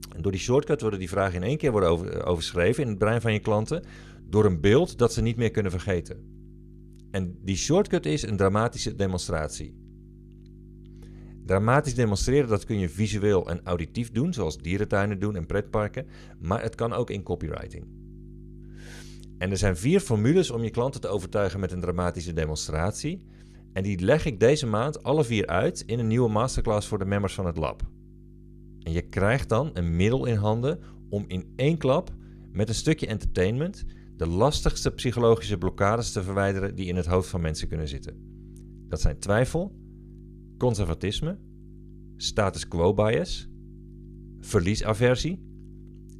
En door die shortcut worden die vragen in één keer worden overschreven in het brein van je klanten door een beeld dat ze niet meer kunnen vergeten. En die shortcut is een dramatische demonstratie. Dramatisch demonstreren, dat kun je visueel en auditief doen, zoals dierentuinen doen en pretparken, maar het kan ook in copywriting. En er zijn vier formules om je klanten te overtuigen met een dramatische demonstratie. En die leg ik deze maand alle vier uit in een nieuwe masterclass voor de members van het lab. En je krijgt dan een middel in handen om in één klap met een stukje entertainment. De lastigste psychologische blokkades te verwijderen die in het hoofd van mensen kunnen zitten. Dat zijn twijfel, conservatisme, status quo bias, verliesaversie